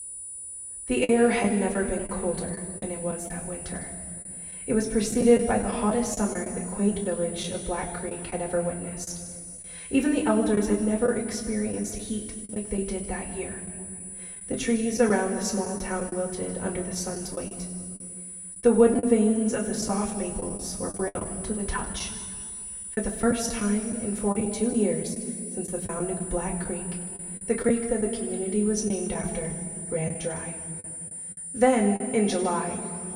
The air had never been colder than it was that winter. It was preceded by the hottest summer the quaint village of Black Creek had ever witnessed. Even the elders had never experienced heat like they did that year. The trees around the small town wilted under the sun's weight. The wooden veins of the soft maples were brittle to the touch. For the first time in forty two years since the founding of Black Creek, the creek that the community was named after ran dry. Then, in July,